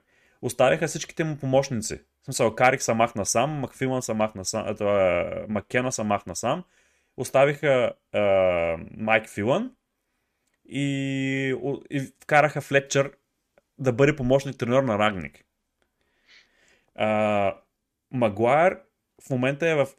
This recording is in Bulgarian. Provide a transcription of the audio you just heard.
оставиха всичките му помощници. Карик са махна сам, са махна сам а, това, Маккена са махна сам, оставиха а, Майк Филан и, и караха Флетчер да бъде помощник треньор на Рагник. Магуайр в момента е в